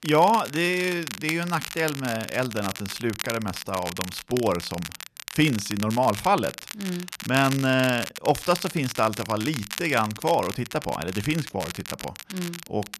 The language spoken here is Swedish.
Ja, det är, ju, det är ju en nackdel med elden att den slukar det mesta av de spår som finns i normalfallet. Mm. Men eh, oftast så finns det i alla fall lite grann kvar att titta på eller det finns kvar att titta på mm.